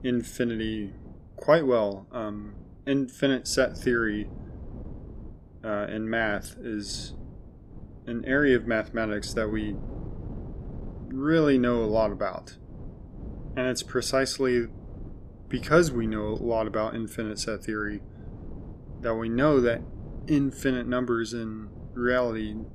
infinity quite well. Um, infinite set theory uh, in math is an area of mathematics that we really know a lot about. And it's precisely because we know a lot about infinite set theory. That we know that infinite numbers in reality